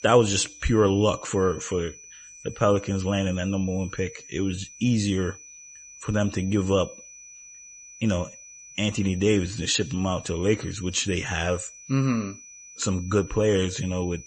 that was just pure luck for for the pelicans landing that number one pick it was easier for them to give up you know anthony davis and ship him out to the lakers which they have mm-hmm. some good players you know with